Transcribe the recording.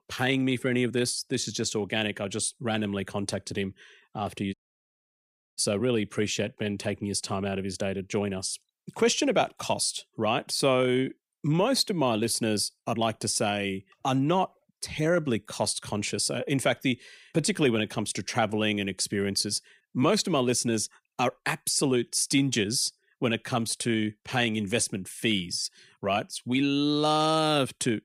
paying me for any of this. This is just organic. I just randomly contacted him after using So really appreciate Ben taking his time out of his day to join us. Question about cost, right? So most of my listeners, I'd like to say, are not terribly cost conscious. In fact, the particularly when it comes to traveling and experiences, most of my listeners are absolute stingers when it comes to paying investment fees, right? So we love to,